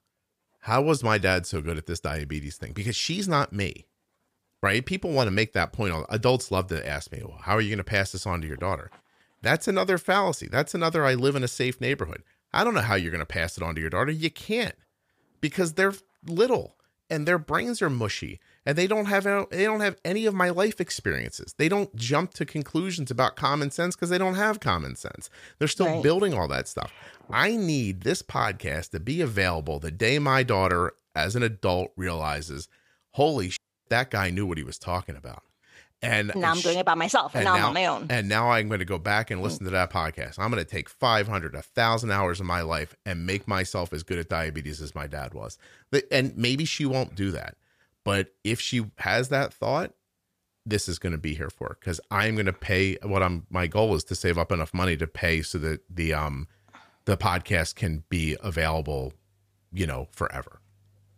how was my dad so good at this diabetes thing? Because she's not me, right? People want to make that point. Adults love to ask me, well, how are you going to pass this on to your daughter? That's another fallacy. That's another, I live in a safe neighborhood. I don't know how you're going to pass it on to your daughter. You can't because they're little. And their brains are mushy and they don't, have, they don't have any of my life experiences. They don't jump to conclusions about common sense because they don't have common sense. They're still right. building all that stuff. I need this podcast to be available the day my daughter, as an adult, realizes, holy, shit, that guy knew what he was talking about. And now and I'm doing it by myself. And, and now, now I'm on my own. And now I'm going to go back and listen to that podcast. I'm going to take five hundred, a thousand hours of my life and make myself as good at diabetes as my dad was. And maybe she won't do that, but if she has that thought, this is going to be here for her because I am going to pay what I'm my goal is to save up enough money to pay so that the um the podcast can be available, you know, forever.